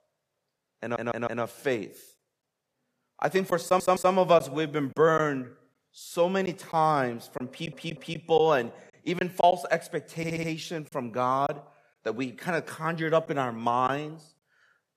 and of faith. I think for some of us, we've been burned so many times from people and even false expectation from God that we kind of conjured up in our minds